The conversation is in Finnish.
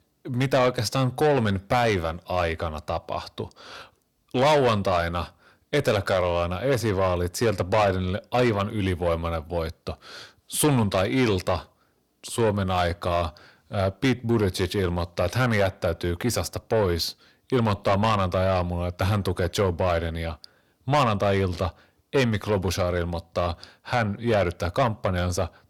mitä oikeastaan kolmen päivän aikana tapahtui. Lauantaina etelä esivaalit, sieltä Bidenille aivan ylivoimainen voitto. Sunnuntai-ilta Suomen aikaa Pete Buttigieg ilmoittaa, että hän jättäytyy kisasta pois. Ilmoittaa maanantai-aamuna, että hän tukee Joe Bidenia maanantai-ilta Emmi Klobuchar ilmoittaa, hän jäädyttää kampanjansa,